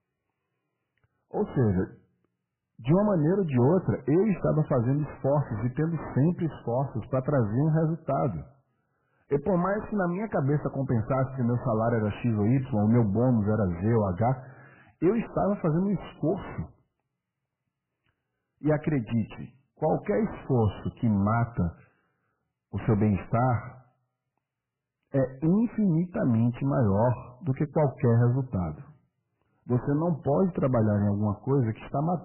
Ou seja... De uma maneira ou de outra, eu estava fazendo esforços e tendo sempre esforços para trazer um resultado. E por mais que na minha cabeça compensasse, porque meu salário era X ou Y, o meu bônus era Z ou H, eu estava fazendo um esforço. E acredite, qualquer esforço que mata o seu bem-estar é infinitamente maior do que qualquer resultado. Você não pode trabalhar em alguma coisa que está